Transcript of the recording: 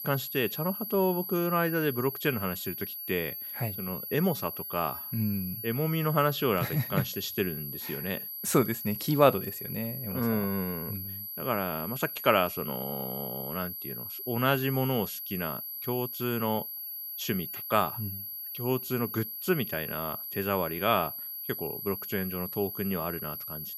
貫して茶の葉と僕の間でブロックチェーンの話してる時って、はい、そのエモさとか、うん、エモみの話をなんか一貫してしてるんですよね そうですねキーワードですよね、うんエモさうんうん、だから、まあ、さっきからその何ていうの同じものを好きな共通の趣味とか共通のグッズみたいな手触りが結構ブロックチェーン上のトークンにはあるなと感じ